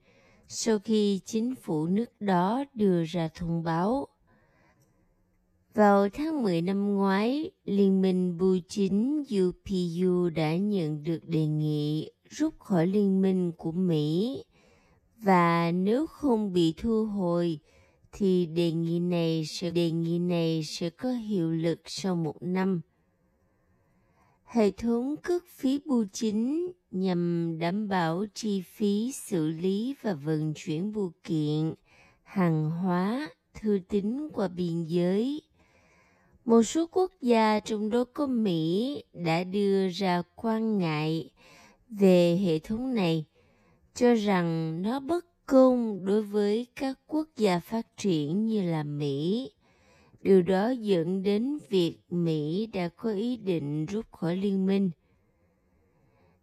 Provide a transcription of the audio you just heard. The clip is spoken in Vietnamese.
sau khi chính phủ nước đó đưa ra thông báo. Vào tháng 10 năm ngoái, Liên minh Bưu Chính UPU đã nhận được đề nghị rút khỏi liên minh của Mỹ và nếu không bị thu hồi thì đề nghị này sẽ, đề nghị này sẽ có hiệu lực sau một năm hệ thống cước phí bưu chính nhằm đảm bảo chi phí xử lý và vận chuyển bưu kiện, hàng hóa, thư tín qua biên giới. Một số quốc gia trong đó có Mỹ đã đưa ra quan ngại về hệ thống này, cho rằng nó bất công đối với các quốc gia phát triển như là Mỹ. Điều đó dẫn đến việc Mỹ đã có ý định rút khỏi liên minh.